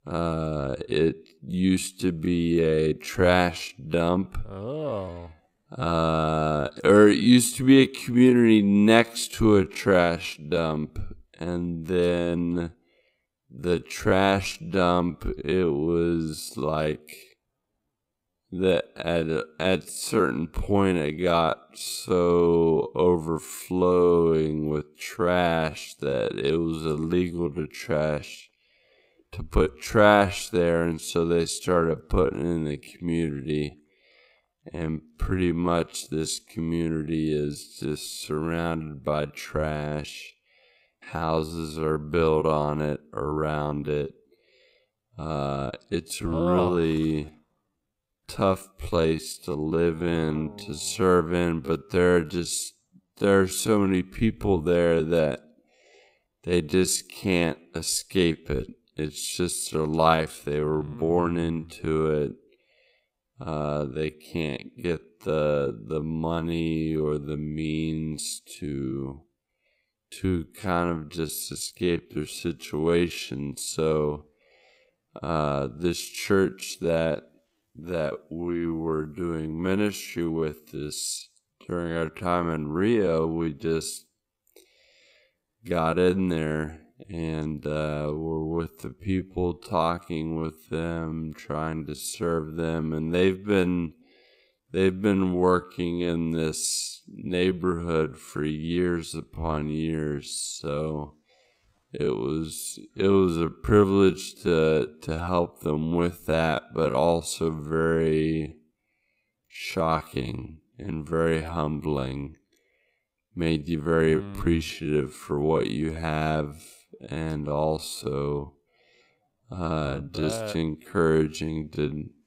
it used to be a trash dump. Oh. Uh, or it used to be a community next to a trash dump. And then the trash dump, it was like that at a certain point, it got so overflowing with trash that it was illegal to trash to put trash there and so they started putting it in the community and pretty much this community is just surrounded by trash houses are built on it around it uh, it's Ugh. a really tough place to live in oh. to serve in but there are just there are so many people there that they just can't escape it it's just their life they were mm-hmm. born into it uh, they can't get the the money or the means to to kind of just escape their situation so uh, this church that that we were doing ministry with this during our time in rio we just Got in there and, uh, were with the people talking with them, trying to serve them. And they've been, they've been working in this neighborhood for years upon years. So it was, it was a privilege to, to help them with that, but also very shocking and very humbling. Made you very mm-hmm. appreciative for what you have and also, uh, just yeah. encouraging to,